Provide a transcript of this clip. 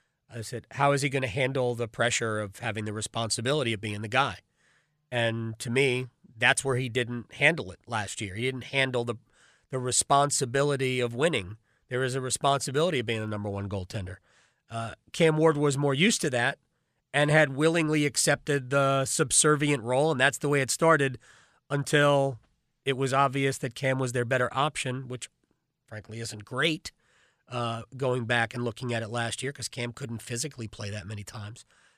I said, how is he going to handle the pressure of having the responsibility of being the guy? And to me, that's where he didn't handle it last year. He didn't handle the, the responsibility of winning. There is a responsibility of being the number one goaltender. Uh, Cam Ward was more used to that and had willingly accepted the subservient role. And that's the way it started until it was obvious that Cam was their better option, which frankly isn't great uh, going back and looking at it last year because Cam couldn't physically play that many times.